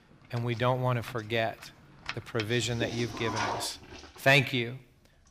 And we don't want to forget the provision that you've given us. Thank you